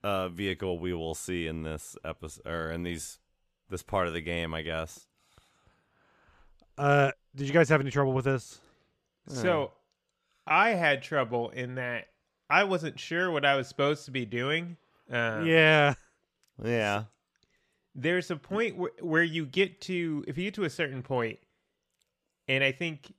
Vehicle, we will see in this episode or in these this part of the game, I guess. Uh, Did you guys have any trouble with this? So, I had trouble in that I wasn't sure what I was supposed to be doing. Um, Yeah, yeah. There's a point where, where you get to if you get to a certain point, and I think